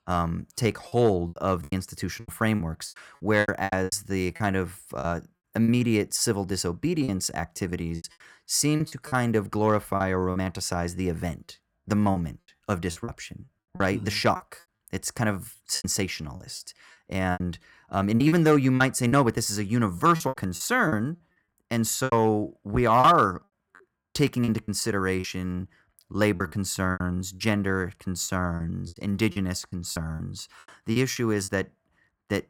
um, take hold of the institutional frameworks. Whereas the kind of uh, immediate civil disobedience activities seem to kind of glorify or romanticize the event, the moment of disruption, right? Mm-hmm. The shock. It's kind of sensationalist. and um, and even though you might say no, but this is a universal concern, and so we are taking into consideration labor concerns, gender concerns, indigenous concerns. The issue is that that